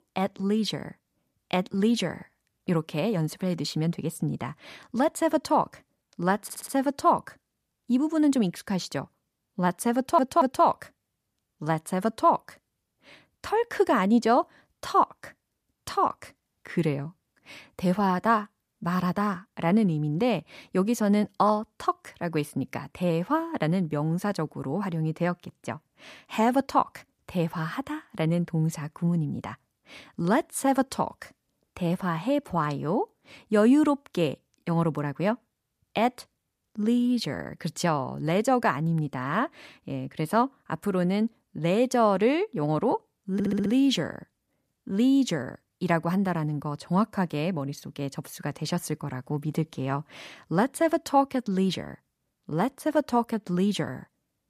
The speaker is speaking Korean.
at leisure, at leisure 이렇게 연습해 두시면 되겠습니다. Let's have a talk, let's have a talk. 이 부분은 좀 익숙하시죠? Let's have a talk. Let's have a talk. 털크가 아니죠? talk. talk. 그래요. 대화하다, 말하다 라는 의미인데, 여기서는 a talk 라고 했으니까, 대화 라는 명사적으로 활용이 되었겠죠. have a talk. 대화하다 라는 동사 구문입니다. let's have a talk. 대화해봐요. 여유롭게. 영어로 뭐라고요? At leisure. 그렇죠. leisure가 아닙니다. 예, 그래서 앞으로는 leisure를 영어로 leisure. leisure 이라고 한다라는 거 정확하게 머릿속에 접수가 되셨을 거라고 믿을게요. Let's have, Let's have a talk at leisure. Let's have a talk at leisure.